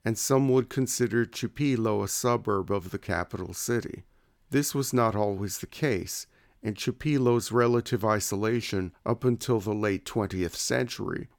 and some would consider Chupilo a suburb of the capital city. This was not always the case, and Chupilo's relative isolation up until the late twentieth century